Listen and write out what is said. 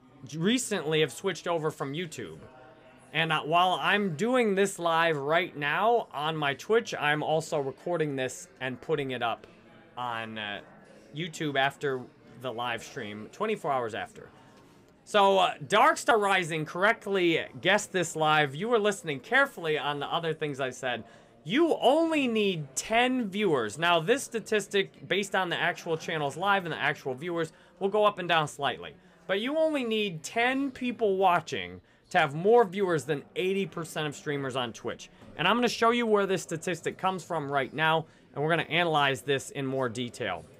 recently have switched over from YouTube. And while I'm doing this live right now on my Twitch, I'm also recording this and putting it up on uh, YouTube after the live stream 24 hours after. So, uh, Darkstar Rising correctly guessed this live. You were listening carefully on the other things I said. You only need 10 viewers. Now, this statistic, based on the actual channels live and the actual viewers, will go up and down slightly. But you only need 10 people watching to have more viewers than 80% of streamers on Twitch. And I'm going to show you where this statistic comes from right now, and we're going to analyze this in more detail.